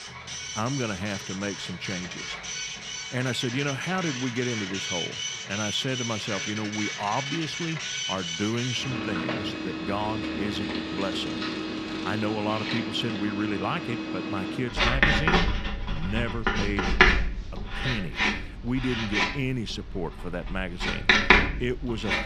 I'm gonna have to make some changes. And I said, you know, how did we get into this hole? And I said to myself, you know, we obviously are doing some things that God isn't blessing. I know a lot of people said we really like it, but my kids magazine never paid a penny. We didn't get any support for that magazine it was a